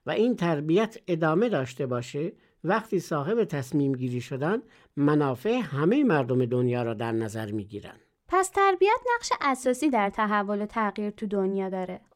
و این تربیت ادامه داشته باشه وقتی صاحب تصمیم گیری شدن منافع همه مردم دنیا را در نظر می گیرن. پس تربیت نقش اساسی در تحول و تغییر تو دنیا داره